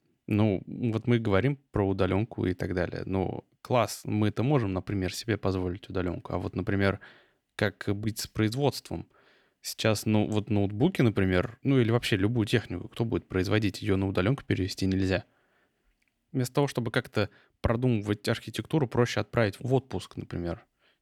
ну, вот мы говорим про удаленку и так далее. Ну, класс, мы это можем, например, себе позволить удаленку, а вот, например, как быть с производством? Сейчас, ну, вот ноутбуки, например, ну, или вообще любую технику, кто будет производить ее на удаленку, перевести нельзя. Вместо того, чтобы как-то продумывать архитектуру, проще отправить в отпуск, например.